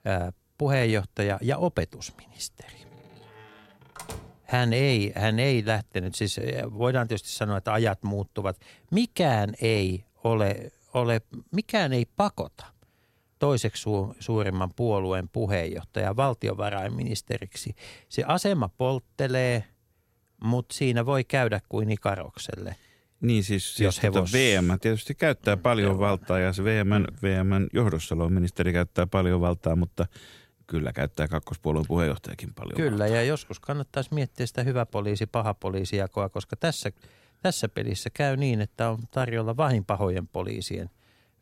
puheenjohtaja ja opetusministeri. Hän ei, hän ei lähtenyt, siis voidaan tietysti sanoa, että ajat muuttuvat. Mikään ei, ole, ole, mikään ei pakota toiseksi suurimman puolueen puheenjohtaja valtiovarainministeriksi. Se asema polttelee, mutta siinä voi käydä kuin ikarokselle. Niin siis jos jos he vois... VM tietysti käyttää paljon mm, valtaa ja se VM, mm. VM johdossalo ministeri käyttää paljon valtaa, mutta kyllä käyttää kakkospuolueen puheenjohtajakin mm. paljon Kyllä valtaa. ja joskus kannattaisi miettiä sitä hyvä poliisi paha poliisi koska tässä, tässä pelissä käy niin, että on tarjolla vahin pahojen poliisien